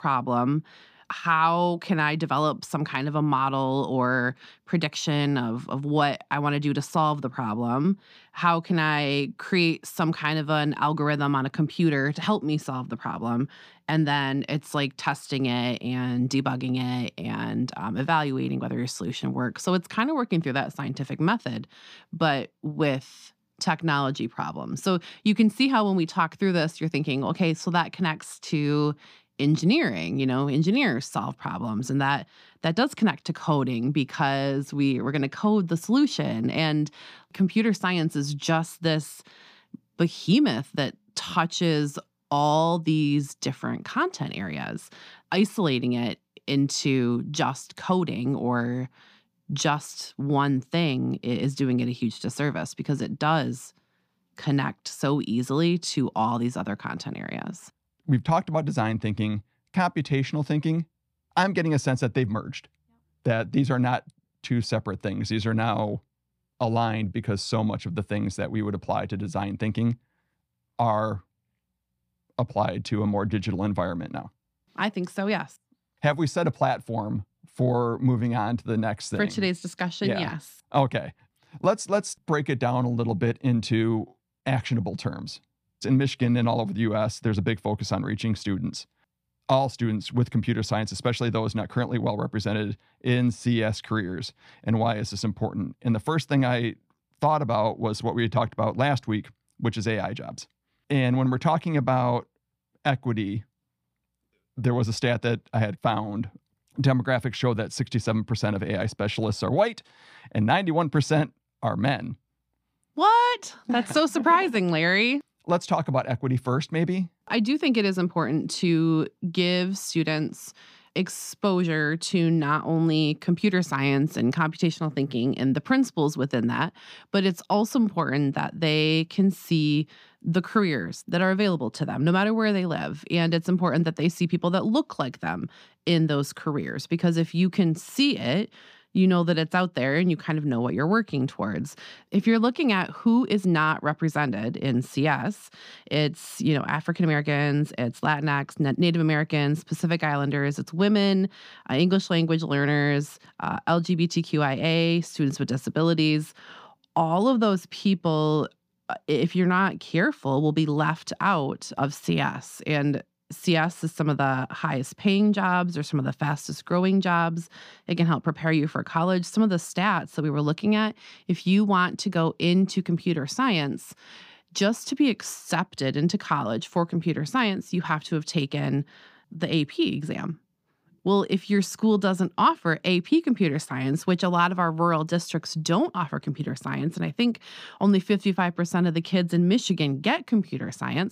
How can I develop some kind of a model or prediction of, of what I want to do to solve the problem? How can I create some kind of an algorithm on a computer to help me solve the problem? And then it's like testing it and debugging it and um, evaluating whether your solution works. So it's kind of working through that scientific method, but with technology problems. So you can see how when we talk through this, you're thinking, okay, so that connects to engineering you know engineers solve problems and that that does connect to coding because we we're going to code the solution and computer science is just this behemoth that touches all these different content areas isolating it into just coding or just one thing is doing it a huge disservice because it does connect so easily to all these other content areas We've talked about design thinking, computational thinking. I'm getting a sense that they've merged. That these are not two separate things. These are now aligned because so much of the things that we would apply to design thinking are applied to a more digital environment now. I think so, yes. Have we set a platform for moving on to the next thing for today's discussion? Yeah. Yes. Okay. Let's let's break it down a little bit into actionable terms. In Michigan and all over the US, there's a big focus on reaching students, all students with computer science, especially those not currently well represented in CS careers. And why is this important? And the first thing I thought about was what we had talked about last week, which is AI jobs. And when we're talking about equity, there was a stat that I had found demographics show that 67% of AI specialists are white and 91% are men. What? That's so surprising, Larry. Let's talk about equity first, maybe. I do think it is important to give students exposure to not only computer science and computational thinking and the principles within that, but it's also important that they can see the careers that are available to them, no matter where they live. And it's important that they see people that look like them in those careers, because if you can see it, you know that it's out there and you kind of know what you're working towards if you're looking at who is not represented in cs it's you know african americans it's latinx native americans pacific islanders it's women uh, english language learners uh, lgbtqia students with disabilities all of those people if you're not careful will be left out of cs and CS is some of the highest paying jobs or some of the fastest growing jobs. It can help prepare you for college. Some of the stats that we were looking at if you want to go into computer science, just to be accepted into college for computer science, you have to have taken the AP exam well if your school doesn't offer ap computer science which a lot of our rural districts don't offer computer science and i think only 55% of the kids in michigan get computer